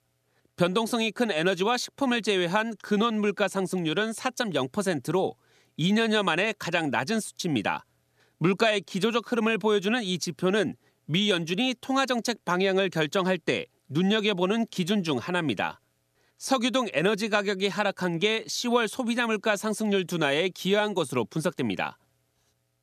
변동성이 큰 에너지와 식품을 제외한 근원 물가 상승률은 4.0%로 2년여 만에 가장 낮은 수치입니다. 물가의 기조적 흐름을 보여주는 이 지표는 미 연준이 통화 정책 방향을 결정할 때 눈여겨보는 기준 중 하나입니다. 석유 등 에너지 가격이 하락한 게 10월 소비자 물가 상승률 둔화에 기여한 것으로 분석됩니다.